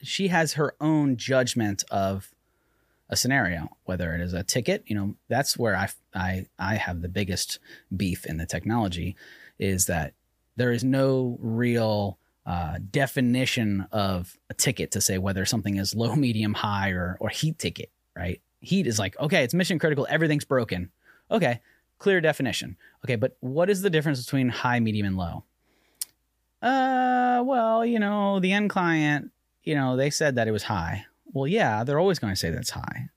she has her own judgment of a scenario, whether it is a ticket. You know, that's where I I, I have the biggest beef in the technology is that there is no real uh, definition of a ticket to say whether something is low, medium, high or, or heat ticket. Right. Heat is like, OK, it's mission critical. Everything's broken. OK, clear definition. OK, but what is the difference between high, medium and low? Uh, well, you know, the end client, you know, they said that it was high. Well, yeah, they're always going to say that's high.